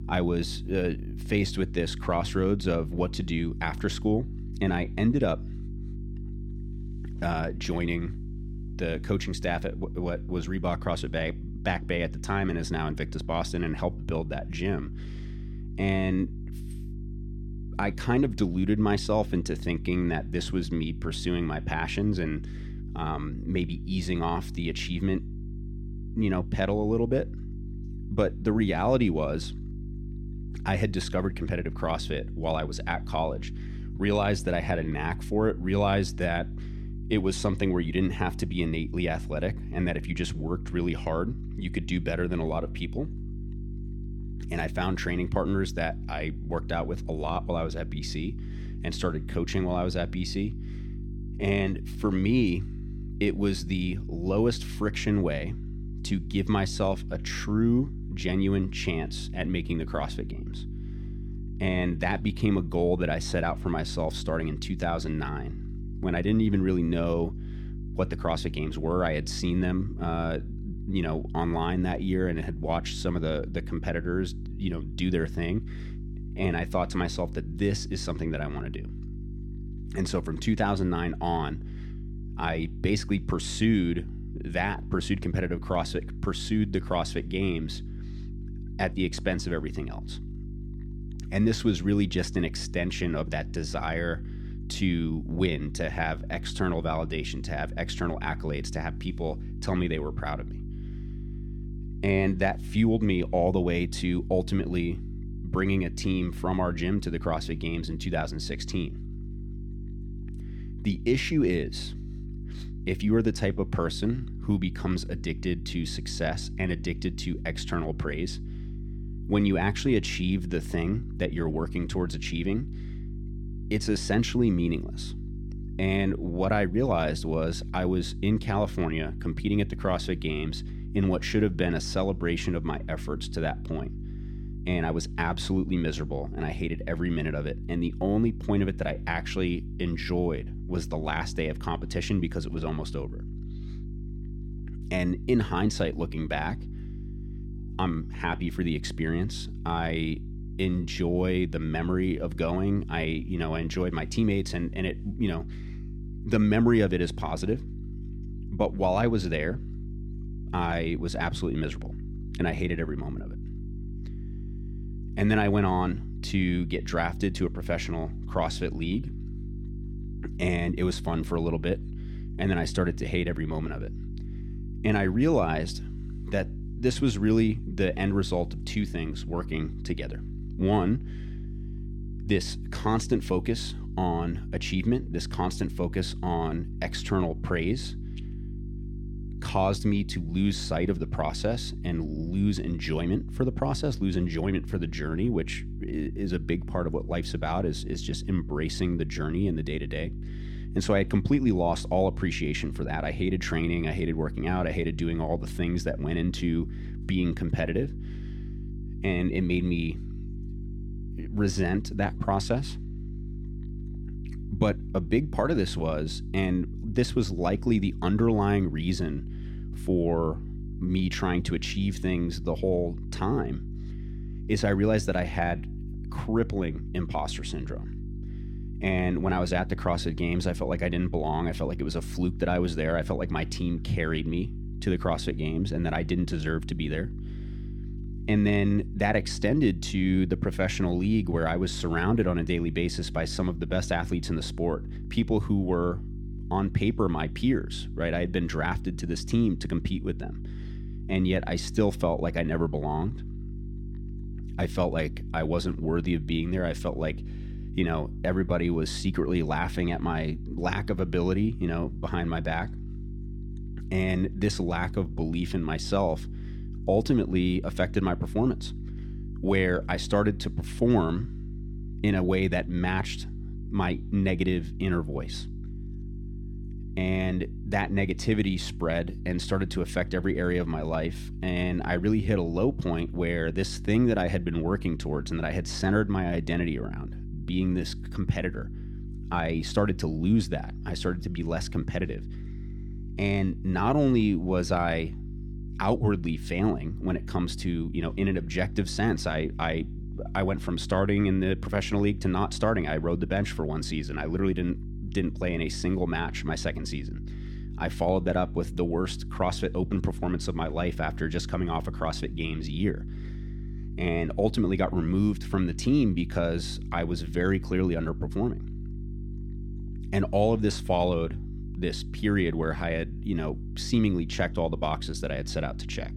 I was uh, faced with this crossroads of what to do after school, and I ended up uh, joining the coaching staff at what was Reebok CrossFit Bay, Back Bay at the time, and is now Invictus Boston, and helped build that gym, and i kind of deluded myself into thinking that this was me pursuing my passions and um, maybe easing off the achievement you know pedal a little bit but the reality was i had discovered competitive crossfit while i was at college realized that i had a knack for it realized that it was something where you didn't have to be innately athletic and that if you just worked really hard you could do better than a lot of people and I found training partners that I worked out with a lot while I was at BC and started coaching while I was at BC. And for me, it was the lowest friction way to give myself a true, genuine chance at making the CrossFit games. And that became a goal that I set out for myself starting in 2009 when I didn't even really know what The CrossFit games were. I had seen them, uh, you know, online that year and had watched some of the, the competitors, you know, do their thing. And I thought to myself that this is something that I want to do. And so from 2009 on, I basically pursued that, pursued competitive CrossFit, pursued the CrossFit games at the expense of everything else. And this was really just an extension of that desire. To win, to have external validation, to have external accolades, to have people tell me they were proud of me. And that fueled me all the way to ultimately bringing a team from our gym to the CrossFit Games in 2016. The issue is if you are the type of person who becomes addicted to success and addicted to external praise, when you actually achieve the thing that you're working towards achieving, it's essentially meaningless and what i realized was i was in california competing at the crossfit games in what should have been a celebration of my efforts to that point and i was absolutely miserable and i hated every minute of it and the only point of it that i actually enjoyed was the last day of competition because it was almost over and in hindsight looking back i'm happy for the experience i Enjoy the memory of going. I, you know, I enjoyed my teammates and, and it, you know, the memory of it is positive. But while I was there, I was absolutely miserable and I hated every moment of it. And then I went on to get drafted to a professional CrossFit league and it was fun for a little bit. And then I started to hate every moment of it. And I realized that this was really the end result of two things working together. One, this constant focus on achievement, this constant focus on external praise caused me to lose sight of the process and lose enjoyment for the process, lose enjoyment for the journey, which is a big part of what life's about is, is just embracing the journey in the day to day. And so I had completely lost all appreciation for that. I hated training. I hated working out. I hated doing all the things that went into being competitive. And it made me. Resent that process. But a big part of this was, and this was likely the underlying reason for me trying to achieve things the whole time, is I realized that I had crippling imposter syndrome. And when I was at the CrossFit Games, I felt like I didn't belong. I felt like it was a fluke that I was there. I felt like my team carried me to the CrossFit Games and that I didn't deserve to be there. And then that extended to the professional league where I was surrounded on a daily basis by some of the best athletes in the sport, people who were on paper my peers, right? I had been drafted to this team to compete with them. And yet I still felt like I never belonged. I felt like I wasn't worthy of being there. I felt like, you know, everybody was secretly laughing at my lack of ability, you know, behind my back. And this lack of belief in myself ultimately affected my performance where i started to perform in a way that matched my negative inner voice and that negativity spread and started to affect every area of my life and i really hit a low point where this thing that i had been working towards and that i had centered my identity around being this competitor i started to lose that i started to be less competitive and not only was i Outwardly failing when it comes to you know in an objective sense I I I went from starting in the professional league to not starting I rode the bench for one season I literally didn't didn't play in a single match my second season I followed that up with the worst CrossFit Open performance of my life after just coming off a of CrossFit Games year and ultimately got removed from the team because I was very clearly underperforming and all of this followed this period where i had, you know, seemingly checked all the boxes that i had set out to check.